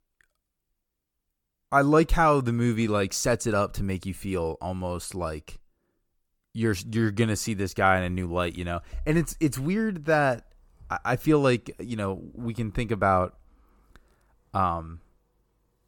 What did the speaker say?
I like how the movie like sets it up to make you feel almost like you're you're gonna see this guy in a new light. You know, and it's it's weird that I, I feel like you know we can think about um.